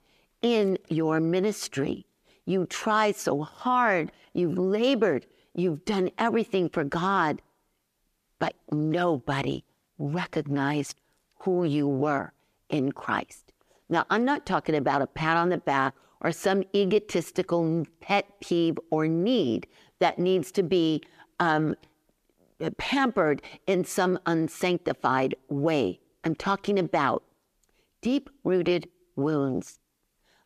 in your ministry you tried so hard you've labored you've done everything for god but nobody recognized who you were in christ now i'm not talking about a pat on the back or some egotistical pet peeve or need that needs to be um Pampered in some unsanctified way. I'm talking about deep rooted wounds,